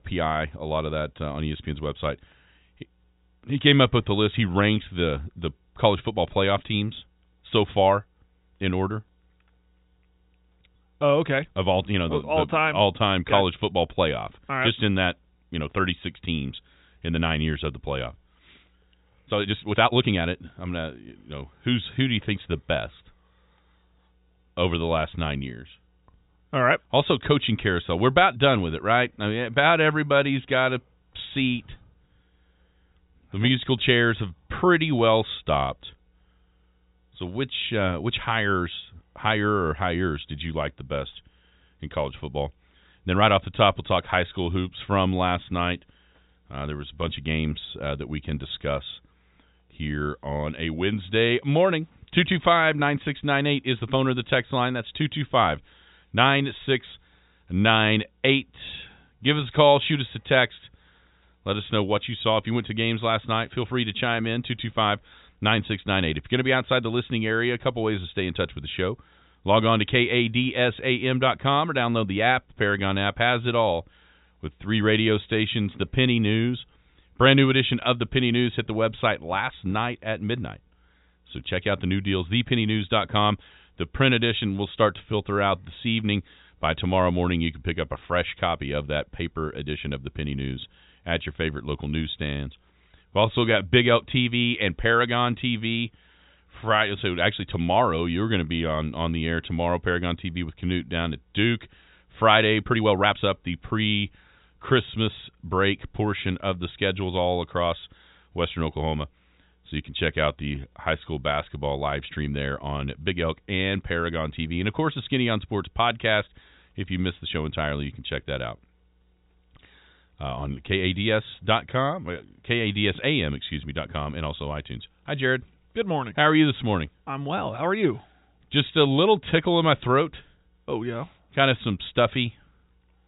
a lot of that uh, on ESPN's website. He, he came up with the list. He ranked the the college football playoff teams so far in order. Oh, okay. Of all you know, the time, all time college yeah. football playoff. Right. Just in that you know, thirty six teams in the nine years of the playoff. So it just without looking at it, I'm gonna you know who's who do you think's the best? over the last nine years. All right. Also coaching carousel. We're about done with it, right? I mean, about everybody's got a seat. The musical chairs have pretty well stopped. So which, uh, which hires higher or hires did you like the best in college football? And then right off the top, we'll talk high school hoops from last night. Uh, there was a bunch of games uh, that we can discuss here on a Wednesday morning. 225-9698 is the phone or the text line. That's 225-9698. Give us a call, shoot us a text. Let us know what you saw if you went to games last night. Feel free to chime in 225-9698. If you're going to be outside the listening area a couple ways to stay in touch with the show. Log on to kadsam.com or download the app, Paragon app has it all with three radio stations, the Penny News. Brand new edition of the Penny News hit the website last night at midnight. So check out the new deals. ThePennyNews.com. The print edition will start to filter out this evening. By tomorrow morning, you can pick up a fresh copy of that paper edition of the Penny News at your favorite local newsstands. We've also got Big Elk TV and Paragon TV Friday. So actually tomorrow, you're going to be on, on the air tomorrow, Paragon TV with Canute down at Duke. Friday pretty well wraps up the pre Christmas break portion of the schedules all across Western Oklahoma. So you can check out the high school basketball live stream there on Big Elk and Paragon TV. And, of course, the Skinny on Sports podcast. If you missed the show entirely, you can check that out uh, on KADS.com, K-A-D-S-A-M, excuse me, .com, and also iTunes. Hi, Jared. Good morning. How are you this morning? I'm well. How are you? Just a little tickle in my throat. Oh, yeah? Kind of some stuffy.